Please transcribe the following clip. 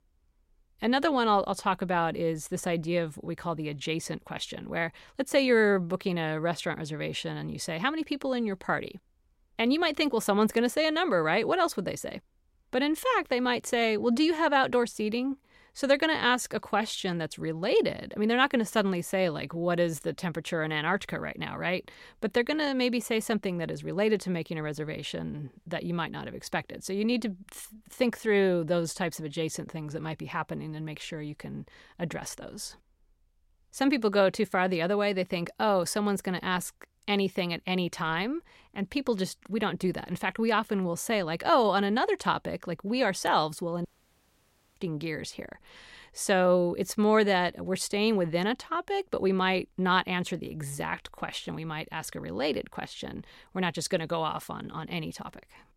another one I'll, I'll talk about is this idea of what we call the adjacent question where let's say you're booking a restaurant reservation and you say how many people in your party and you might think well someone's going to say a number right what else would they say but in fact they might say well do you have outdoor seating so, they're going to ask a question that's related. I mean, they're not going to suddenly say, like, what is the temperature in Antarctica right now, right? But they're going to maybe say something that is related to making a reservation that you might not have expected. So, you need to th- think through those types of adjacent things that might be happening and make sure you can address those. Some people go too far the other way. They think, oh, someone's going to ask. Anything at any time. And people just, we don't do that. In fact, we often will say, like, oh, on another topic, like we ourselves will announce, shifting gears here. So it's more that we're staying within a topic, but we might not answer the exact question. We might ask a related question. We're not just going to go off on, on any topic.